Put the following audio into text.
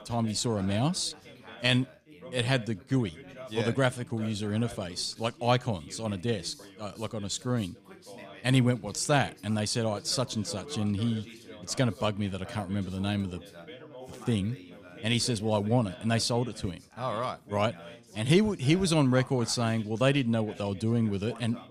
time he saw a mouse. And it had the gui or yeah. the graphical user interface like icons on a desk like on a screen and he went what's that and they said oh it's such and such and he it's going to bug me that i can't remember the name of the the thing and he says well i want it and they sold it to him all oh, right right and he would he was on record saying well they didn't know what they were doing with it and